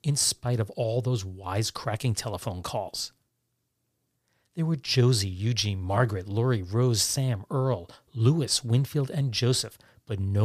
in spite of all those wise cracking telephone calls. There were Josie, Eugene, Margaret, Lori, Rose, Sam, Earl, Louis, Winfield, and Joseph, but no